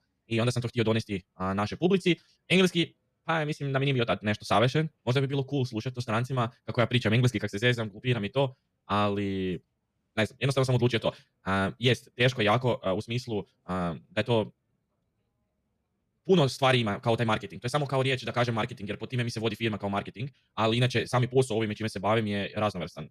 I onda sam to htio donesti našoj publici. Engleski, pa je, mislim da mi nije bio tad nešto savršen. Možda bi bilo cool slušati to strancima, kako ja pričam engleski, kako se zezam, glupiram i to, ali... Ne znam, jednostavno sam odlučio to. Jest, uh, teško je jako uh, u smislu uh, da je to... Puno stvari ima kao taj marketing. To je samo kao riječ da kaže marketing, jer pod time mi se vodi firma kao marketing. Ali inače, sami posao ovim čime se bavim je raznovrstan.